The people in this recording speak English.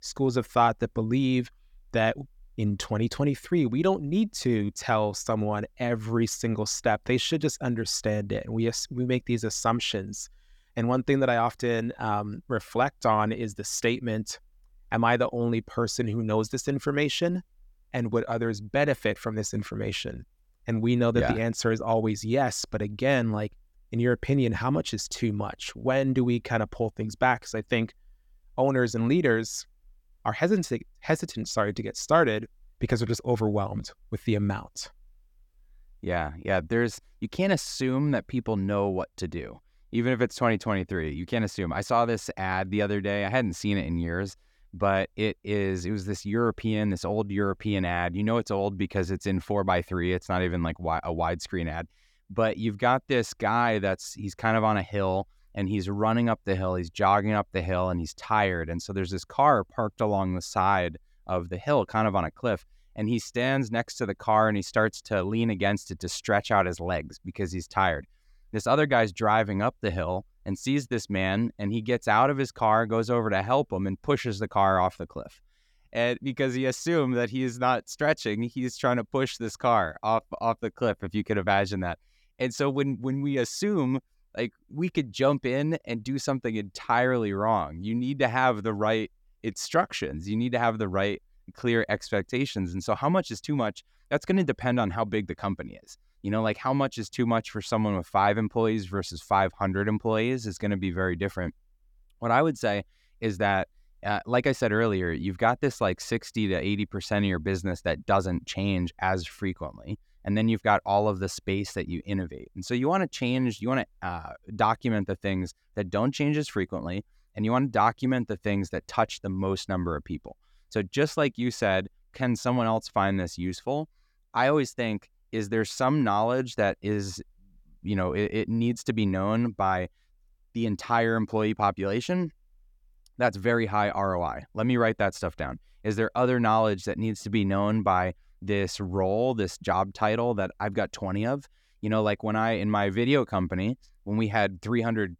schools of thought that believe that in twenty twenty three we don't need to tell someone every single step. They should just understand it. We ass- we make these assumptions, and one thing that I often um, reflect on is the statement. Am I the only person who knows this information? And would others benefit from this information? And we know that yeah. the answer is always yes. But again, like in your opinion, how much is too much? When do we kind of pull things back? Because I think owners and leaders are hesitant hesitant, sorry, to get started because they're just overwhelmed with the amount. Yeah. Yeah. There's you can't assume that people know what to do, even if it's 2023. You can't assume. I saw this ad the other day. I hadn't seen it in years. But it is, it was this European, this old European ad. You know, it's old because it's in four by three. It's not even like a widescreen ad. But you've got this guy that's, he's kind of on a hill and he's running up the hill. He's jogging up the hill and he's tired. And so there's this car parked along the side of the hill, kind of on a cliff. And he stands next to the car and he starts to lean against it to stretch out his legs because he's tired. This other guy's driving up the hill. And sees this man and he gets out of his car, goes over to help him, and pushes the car off the cliff. And because he assumed that he is not stretching, he's trying to push this car off, off the cliff, if you could imagine that. And so when, when we assume like we could jump in and do something entirely wrong, you need to have the right instructions. You need to have the right clear expectations. And so how much is too much? That's gonna depend on how big the company is. You know, like how much is too much for someone with five employees versus 500 employees is going to be very different. What I would say is that, uh, like I said earlier, you've got this like 60 to 80% of your business that doesn't change as frequently. And then you've got all of the space that you innovate. And so you want to change, you want to uh, document the things that don't change as frequently. And you want to document the things that touch the most number of people. So just like you said, can someone else find this useful? I always think, is there some knowledge that is, you know, it, it needs to be known by the entire employee population? That's very high ROI. Let me write that stuff down. Is there other knowledge that needs to be known by this role, this job title that I've got twenty of? You know, like when I in my video company when we had three hundred